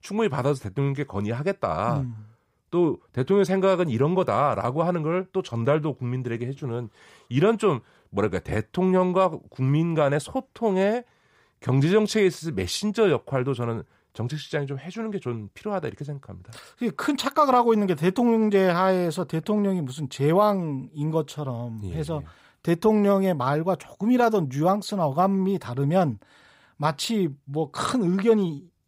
충분히 받아서 대통령께 건의하겠다 음. 또 대통령 생각은 이런 거다라고 하는 걸또 전달도 국민들에게 해주는 이런 좀 뭐랄까 대통령과 국민 간의 소통의 경제정책에 있어서 메신저 역할도 저는 정책실장이 좀 해주는 게좀 필요하다 이렇게 생각합니다 큰 착각을 하고 있는 게 대통령제 하에서 대통령이 무슨 제왕인 것처럼 해서 예. 대통령의 말과 조금이라도 뉘앙스나 어감이 다르면 마치 뭐큰 의견이